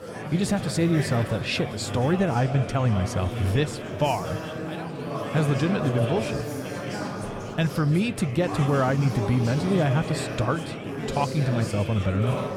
You just have to say to yourself that shit, the story that I've been telling myself this far has legitimately been bullshit. And for me to get to where I need to be mentally, I have to start talking to myself on a better note.